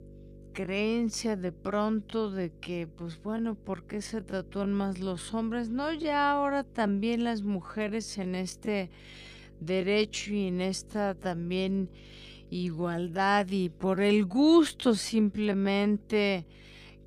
creencia de pronto de que, pues bueno, ¿por qué se tatúan más los hombres? No, ya ahora también las mujeres en este derecho y en esta también igualdad y por el gusto simplemente